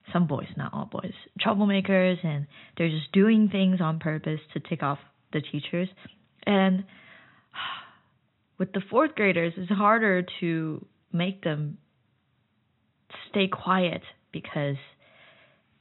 some boys, not all boys, troublemakers and they're just doing things on purpose to take off the teachers. And with the fourth graders it's harder to make them stay quiet because